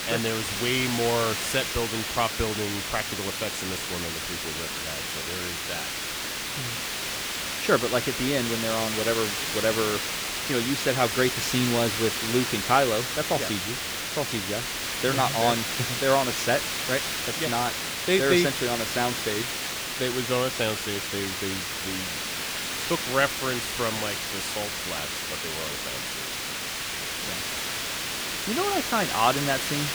And there was way more set building, prop building, practical effects in this one than the prequels ever had. So there is that. Hmm. Sure, but like at the end when they're on whatever, whatever, you know, you said how great the scene was with Luke and Kylo. That's all yeah. CG. It's all CGI. They're yeah, not fair. on. They're they're on a set, right? That's yeah. not. They, they're they, essentially on a sound stage. They, they was on a sound stage. They they they took reference from like the Salt Flats, but they were on a soundstage. Yeah. You know what I find odd in that scene?